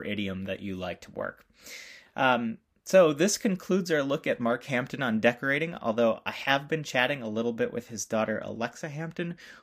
idiom that you like to work. Um, so this concludes our look at mark hampton on decorating although i have been chatting a little bit with his daughter alexa hampton